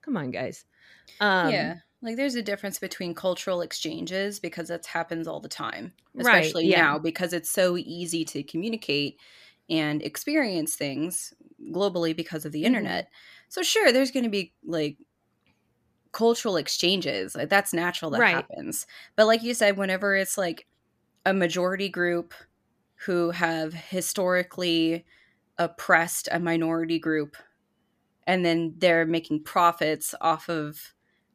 Come on, guys. Um, yeah, like there's a difference between cultural exchanges because that happens all the time, especially right, yeah. now because it's so easy to communicate and experience things globally because of the mm. internet. So sure, there's going to be like cultural exchanges, like that's natural that right. happens. But like you said, whenever it's like a majority group who have historically oppressed a minority group. And then they're making profits off of